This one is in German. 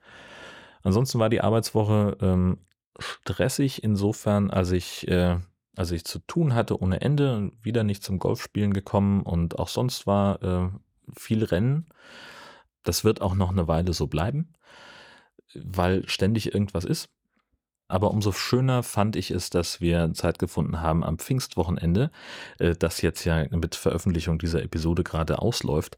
Ansonsten war die Arbeitswoche äh, stressig, insofern, als ich, äh, als ich zu tun hatte ohne Ende, und wieder nicht zum Golfspielen gekommen und auch sonst war äh, viel Rennen. Das wird auch noch eine Weile so bleiben, weil ständig irgendwas ist. Aber umso schöner fand ich es, dass wir Zeit gefunden haben, am Pfingstwochenende, das jetzt ja mit Veröffentlichung dieser Episode gerade ausläuft,